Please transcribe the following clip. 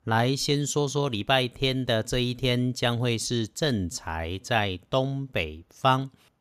来，先说说礼拜天的这一天将会是正财在东北方